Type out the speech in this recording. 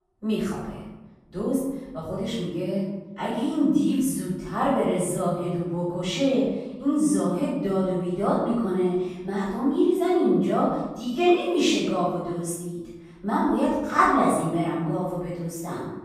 میخوابه دزد با خودش میگه اگه این دیو زودتر بره زاهد و بکشه این زاهد داد و بیداد میکنه مردم میریزن اینجا دیگه نمیشه گاو و دزدید من باید قبل از این برم گاو و بدزدم